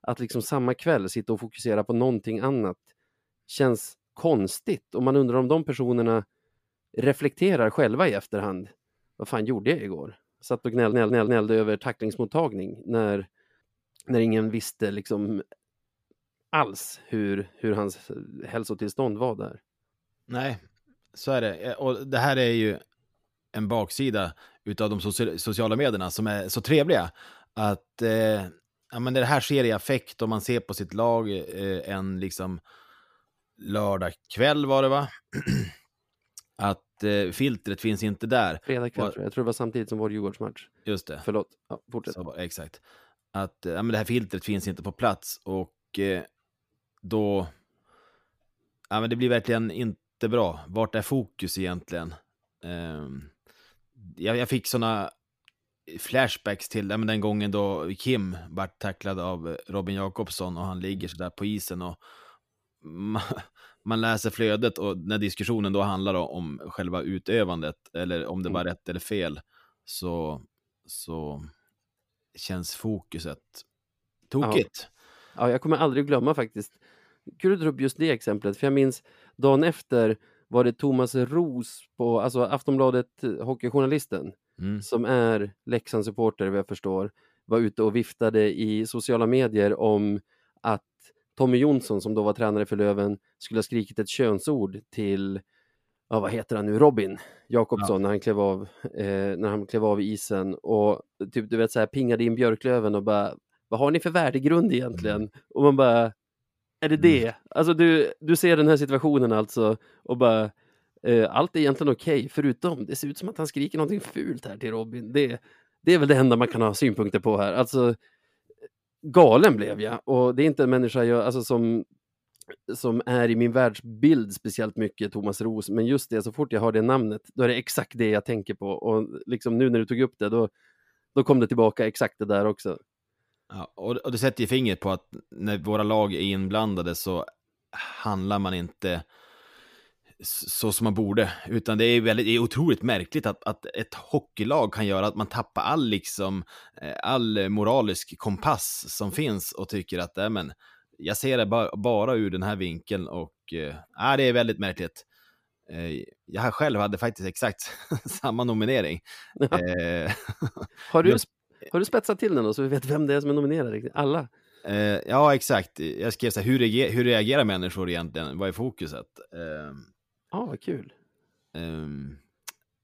att liksom samma kväll sitta och fokusera på någonting annat känns konstigt, och man undrar om de personerna Reflekterar själva i efterhand. Vad fan gjorde jag igår? Satt och gnällde över tacklingsmottagning när, när ingen visste liksom alls hur, hur hans hälsotillstånd var där. Nej, så är det. Och det här är ju en baksida utav de so- sociala medierna som är så trevliga. Att eh, ja, men det här sker i affekt om man ser på sitt lag eh, en liksom lördagkväll var det va? Att, Filtret finns inte där. Redan kväll och, tror jag. jag, tror det var samtidigt som vår Djurgårdsmatch. Just det. Förlåt, ja, fortsätt. Så, exakt. Att, ja, men det här filtret finns inte på plats och eh, då... Ja, men det blir verkligen inte bra. Var är fokus egentligen? Um, jag, jag fick sådana flashbacks till ja, men den gången då Kim blev tacklad av Robin Jakobsson och han ligger sådär på isen och... Ma- man läser flödet och när diskussionen då handlar då om själva utövandet eller om det mm. var rätt eller fel så, så känns fokuset tokigt. Ja. ja, jag kommer aldrig glömma faktiskt. Kul att dra upp just det exemplet, för jag minns dagen efter var det Thomas Ros på alltså Aftonbladet, hockeyjournalisten, mm. som är Leksands supporter, jag förstår, var ute och viftade i sociala medier om att Tommy Jonsson som då var tränare för Löven skulle ha skrikit ett könsord till, ja vad heter han nu, Robin Jakobsson ja. när han klev av, eh, av isen och typ du vet så här, pingade in Björklöven och bara vad har ni för värdegrund egentligen? Mm. Och man bara, är det det? Mm. Alltså du, du ser den här situationen alltså och bara eh, allt är egentligen okej okay, förutom det ser ut som att han skriker någonting fult här till Robin. Det, det är väl det enda man kan ha synpunkter på här, alltså Galen blev jag. och Det är inte en människa jag, alltså som, som är i min världsbild speciellt mycket, Thomas Ros men just det, så fort jag har det namnet, då är det exakt det jag tänker på. Och liksom nu när du tog upp det, då, då kom det tillbaka exakt det där också. ja Och det sätter ju fingret på att när våra lag är inblandade så handlar man inte så som man borde. utan Det är, väldigt, det är otroligt märkligt att, att ett hockeylag kan göra att man tappar all, liksom, all moralisk kompass som finns och tycker att ämen, jag ser det bara ur den här vinkeln. och äh, Det är väldigt märkligt. Jag själv hade faktiskt exakt samma nominering. Ja. har, du, har du spetsat till den då, så vi vet vem det är som är nominerad? Alla? Ja, exakt. Jag skrev här, hur reagerar människor egentligen? Vad är fokuset? Ja, ah, kul. Um,